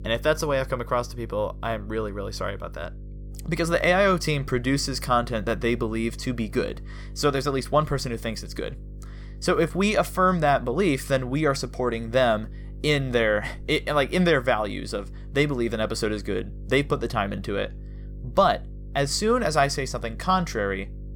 And if that's the way I've come across to people, I am really, really sorry about that. Because the AIO team produces content that they believe to be good. So there's at least one person who thinks it's good. So if we affirm that belief, then we are supporting them. In their it, like in their values of they believe an episode is good they put the time into it but as soon as I say something contrary